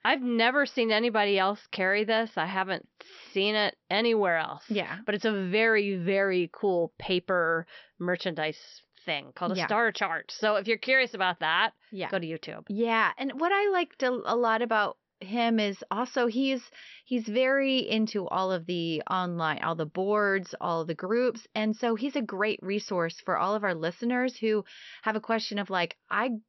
I've never seen anybody else carry this. I haven't seen it anywhere else. Yeah, but it's a very, very cool paper merchandise thing called a yeah. star chart. So if you're curious about that, yeah. go to YouTube. Yeah, and what I liked a, a lot about him is also he's he's very into all of the online, all the boards, all the groups, and so he's a great resource for all of our listeners who have a question of like, I